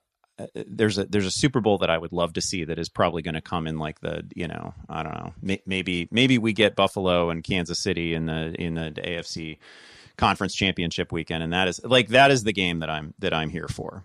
a there's a Super Bowl that I would love to see that is probably going to come in like the you know I don't know may- maybe maybe we get Buffalo and Kansas City in the in the AFC. Conference Championship weekend, and that is like that is the game that I'm that I'm here for.